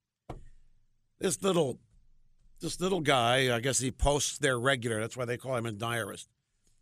This little, this little guy—I guess he posts there regular. That's why they call him a diarist.